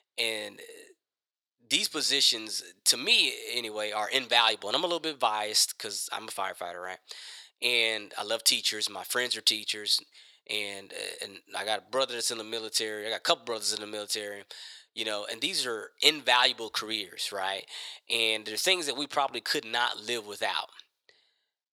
and these positions to me anyway are invaluable and i'm a little bit biased because i'm a firefighter right and i love teachers my friends are teachers and and i got a brother that's in the military i got a couple brothers in the military you know and these are invaluable careers right and are things that we probably could not live without